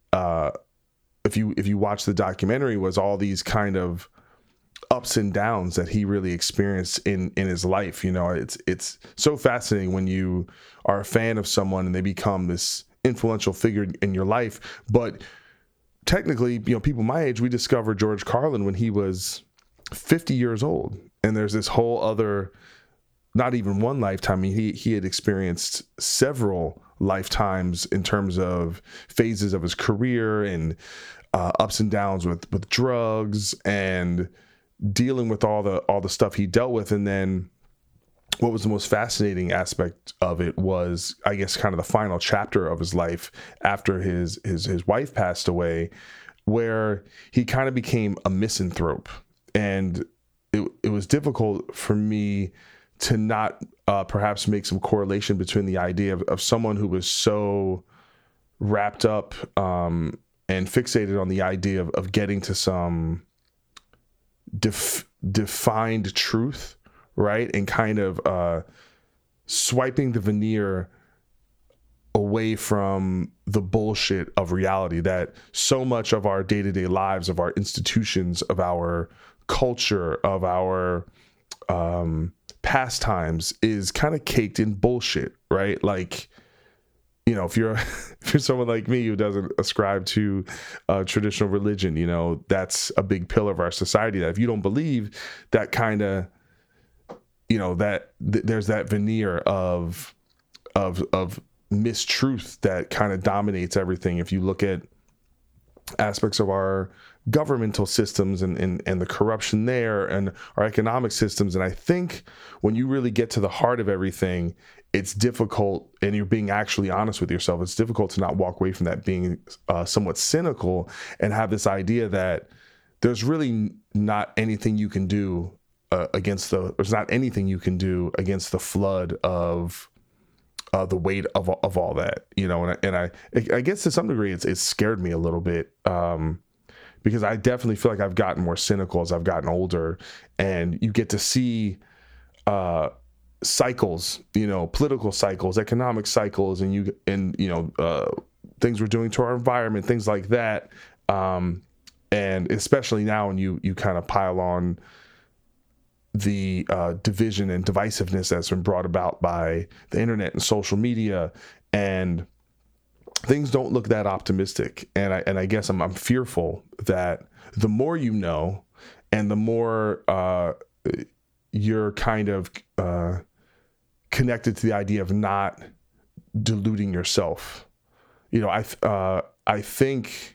if you if you watch the documentary was all these kind of ups and downs that he really experienced in in his life you know it's it's so fascinating when you are a fan of someone and they become this influential figure in your life but technically you know people my age we discovered George Carlin when he was 50 years old and there's this whole other, not even one lifetime. I mean, he he had experienced several lifetimes in terms of phases of his career and uh, ups and downs with with drugs and dealing with all the all the stuff he dealt with. And then, what was the most fascinating aspect of it was, I guess, kind of the final chapter of his life after his his his wife passed away, where he kind of became a misanthrope and. It, it was difficult for me to not uh, perhaps make some correlation between the idea of, of someone who was so wrapped up um, and fixated on the idea of, of getting to some def- defined truth, right? And kind of uh, swiping the veneer away from the bullshit of reality that so much of our day to day lives, of our institutions, of our culture of our um pastimes is kind of caked in bullshit right like you know if you're a, if you're someone like me who doesn't ascribe to a uh, traditional religion you know that's a big pillar of our society that if you don't believe that kind of you know that th- there's that veneer of of of mistruth that kind of dominates everything if you look at aspects of our governmental systems and, and and the corruption there and our economic systems and I think when you really get to the heart of everything it's difficult and you're being actually honest with yourself it's difficult to not walk away from that being uh somewhat cynical and have this idea that there's really n- not anything you can do uh, against the there's not anything you can do against the flood of uh the weight of, of all that you know and I, and I I guess to some degree it's, it scared me a little bit um, because I definitely feel like I've gotten more cynical as I've gotten older and you get to see, uh, cycles, you know, political cycles, economic cycles, and you, and you know, uh, things we're doing to our environment, things like that, um, and especially now when you, you kind of pile on the, uh, division and divisiveness that's been brought about by the internet and social media and things don't look that optimistic and i and i guess i'm i'm fearful that the more you know and the more uh you're kind of uh, connected to the idea of not deluding yourself you know i uh i think